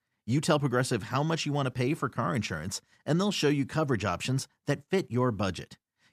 You tell Progressive how much you want to pay for car insurance, and they'll show you coverage options that fit your budget.